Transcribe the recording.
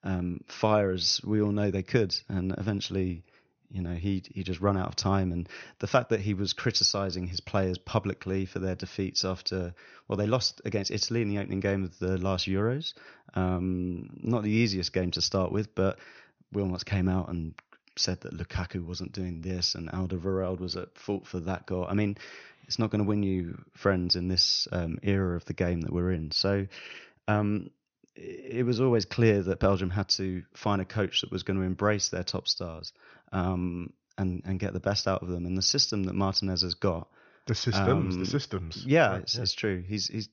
um, fire as we all know they could. And eventually, you know, he, he just ran out of time. And the fact that he was criticising his players publicly for their defeats after, well, they lost against Italy in the opening game of the last Euros. Um, not the easiest game to start with, but. Wilmots came out and said that Lukaku wasn't doing this, and Alderweireld was at fault for that goal. I mean, it's not going to win you friends in this um, era of the game that we're in. So um, it was always clear that Belgium had to find a coach that was going to embrace their top stars um, and, and get the best out of them. And the system that Martinez has got, the systems, um, the systems. Yeah it's, yeah, it's true. He's he's